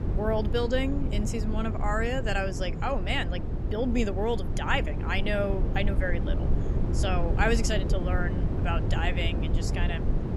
world building in season one of aria that i was like oh man like build me the world of diving i know i know very little so i was excited to learn about diving and just kind of